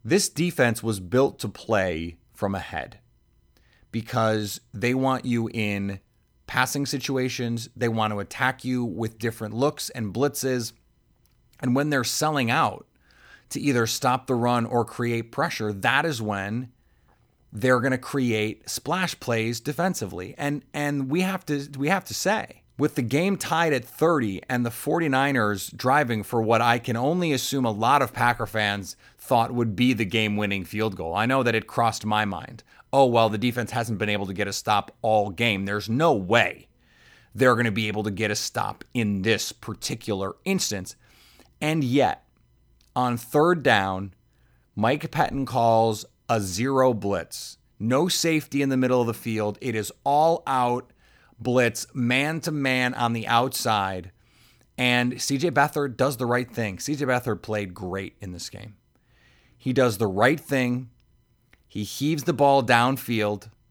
This defense was built to play from ahead because they want you in passing situations. They want to attack you with different looks and blitzes. And when they're selling out, to either stop the run or create pressure that is when they're going to create splash plays defensively and and we have to we have to say with the game tied at 30 and the 49ers driving for what I can only assume a lot of packer fans thought would be the game winning field goal I know that it crossed my mind oh well the defense hasn't been able to get a stop all game there's no way they're going to be able to get a stop in this particular instance and yet on third down, Mike Patton calls a zero blitz. No safety in the middle of the field. It is all out blitz, man to man on the outside. And C.J. Beathard does the right thing. C.J. Beathard played great in this game. He does the right thing. He heaves the ball downfield.